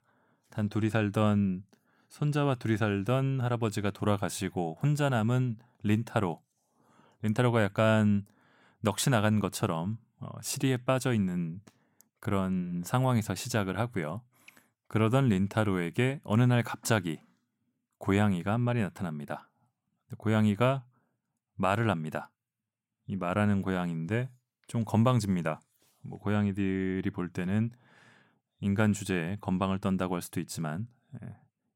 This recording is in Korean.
단 둘이 살던, 손자와 둘이 살던 할아버지가 돌아가시고 혼자 남은 린타로. 린타로가 약간 넋이 나간 것처럼 시리에 빠져 있는 그런 상황에서 시작을 하고요. 그러던 린타로에게 어느 날 갑자기 고양이가 한 마리 나타납니다. 고양이가 말을 합니다. 이 말하는 고양인데 이좀 건방집니다. 뭐 고양이들이 볼 때는 인간 주제에 건방을 떤다고 할 수도 있지만